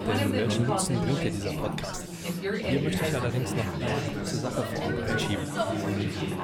denn welchen Nutzen bringt dir dieser Podcast? Hier möchte ich allerdings noch eine kurze Sache vorab einschieben.